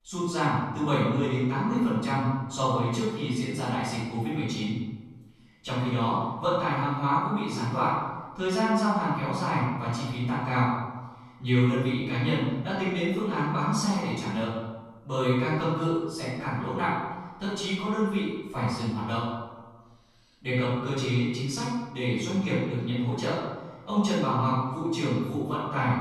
sụt giảm từ 70 đến 80% so với trước khi diễn ra đại dịch COVID-19. Trong khi đó, vận tải hàng hóa cũng bị gián đoạn, thời gian giao hàng kéo dài và chi phí tăng cao. Nhiều đơn vị cá nhân đã tính đến phương án bán xe để trả nợ, bởi càng cầm cự sẽ càng lỗ nặng, thậm chí có đơn vị phải dừng hoạt động. Đề cập cơ chế chính sách để doanh nghiệp được nhận hỗ trợ, ông Trần Bảo Ngọc, vụ trưởng vụ vận tải